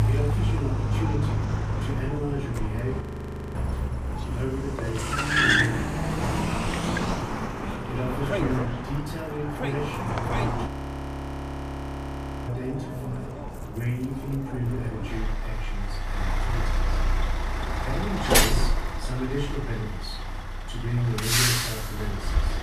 It offers you an opportunity to analyze your behavior conduct over the day, the week, or the month. It offers you detailed information to identify where you can improve your attitude, actions, and activities. Adding to this, some additional benefits to doing a regular self analysis